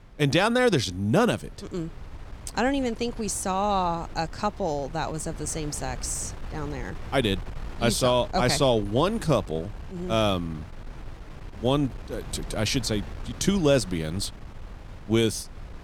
and down there, there's none of it. Mm-mm. I don't even think we saw a couple that was of the same sex down there. I did. You I saw. Thought, okay. I saw one couple. Mm-hmm. Um, one, uh, t- t- I should say, two lesbians with